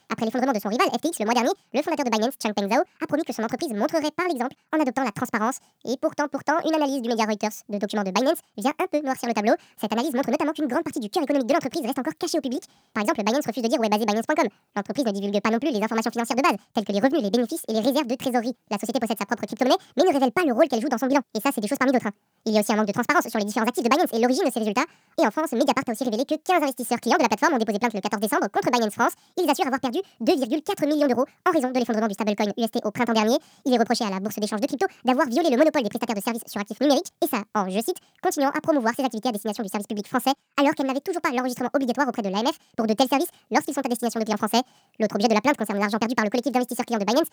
Après l'effondrement de son rival FTX le mois dernier, le fondateur de Binance, Changpeng Zhao, a promis que son entreprise montrerait par l'exemple en adoptant la transparence. Et pourtant, pourtant, une analyse du média Reuters de documents de Binance vient un peu noircir le tableau. Cette analyse montre notamment qu'une grande partie du cœur économique de l'entreprise reste encore cachée au public. Par exemple, Binance refuse de dire où est basé Binance.com. L'entreprise ne divulgue pas non plus les informations financières de base, telles que les revenus, les bénéfices et les réserves de trésorerie. La société possède sa propre crypto-monnaie, mais ne révèle pas le rôle qu'elle joue dans son bilan. Et ça, c'est des choses parmi d'autres. Hein. Il y a aussi un manque de transparence sur les différents actifs de Binance et l'origine de ces résultats. Et en France, Mediapart a aussi révélé que 15 investisseurs clients de la plateforme ont déposé plainte le 14 décembre contre Binance France. Ils assurent avoir perdu 2,4 millions d'euros en raison de l'effondrement du stablecoin UST au printemps dernier. Il est reproché à la Bourse d'échange de crypto d'avoir violé le monopole des prestataires de services sur actifs numériques. Et ça, en, je cite, continuant à promouvoir ses activités à destination du service public français alors qu'elle n'avait toujours pas l'enregistrement obligatoire auprès de l'AMF pour de tels services lorsqu'ils sont à destination de clients français. L'autre objet de la plainte concerne l'argent perdu par le collectif d'investisseurs clients de Binance